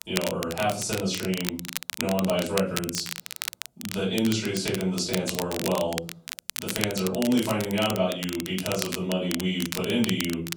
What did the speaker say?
you know or half a cent a stream, no one buys records. The industry has taken the stance where well the fans are only finding out about you because of the money we've put into you.